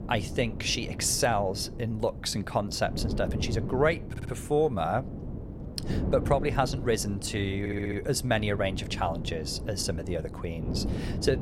i think she excels in looks and concepts and stuff and she's a great performer but probably hasn't risen to as many a range of challenges as some of the other queens so